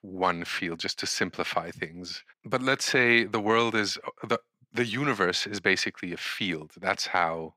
one field just to simplify things. But let's say the world is, the the universe is basically a field. That's how